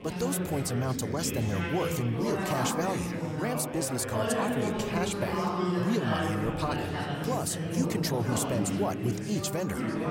but those points amount to less than they're worth in real cash value. RAMP's business cards offer you cash back, real money in your pocket. Plus, you control who spends what with each vendor.